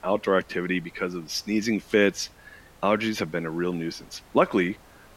outdoor activity because of the sneezing fits. Allergies have been a real nuisance. Luckily,